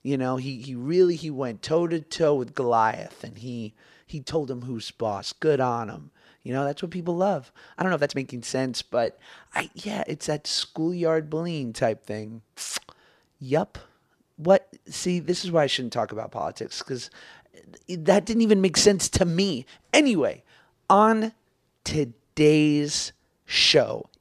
You know, he he really he went toe to toe with Goliath, and he he told him who's boss. Good on him. You know, that's what people love. I don't know if that's making sense, but I yeah, it's that schoolyard bullying type thing. Yup. What see, this is why I shouldn't talk about politics, because that didn't even make sense to me. Anyway, on today's show,